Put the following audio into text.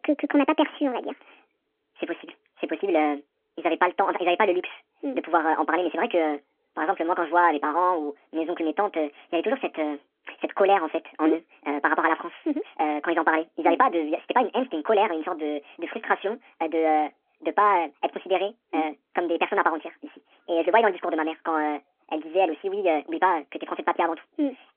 que, que, qu'on n'a pas perçue, on va dire C'est possible. C'est possible. Ils n'avaient pas le temps, enfin, ils n'avaient pas le luxe mmh. de pouvoir en parler, mais c'est vrai que... Par exemple, moi, quand je vois mes parents ou mes oncles, mes tantes, il euh, y avait toujours cette, euh, cette colère en fait en mmh. eux euh, par rapport à la France mmh. euh, quand ils en parlaient. Ils n'avaient mmh. pas de. A, c'était pas une haine, c'était une colère, une sorte de, de frustration euh, de ne euh, de pas euh, être considérés euh, mmh. comme des personnes à part entière ici. Et je le voyais dans le discours de ma mère quand euh, elle disait elle aussi Oui, euh, oublie pas que tu es français de papier avant tout.